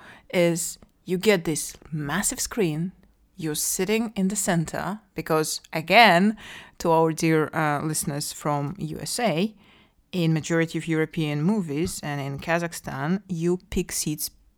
is you get this massive screen you're sitting in the center because again to our dear uh, listeners from usa in majority of european movies and in kazakhstan you pick seats